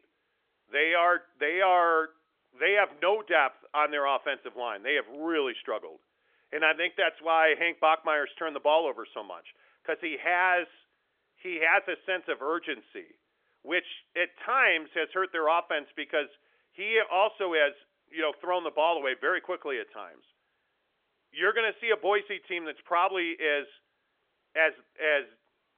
They are they are they have no depth on their offensive line. They have really struggled. And I think that's why Hank Bachmeyer's turned the ball over so much because he has he has a sense of urgency which at times has hurt their offense because he also has you know thrown the ball away very quickly at times you're going to see a Boise team that's probably as, as as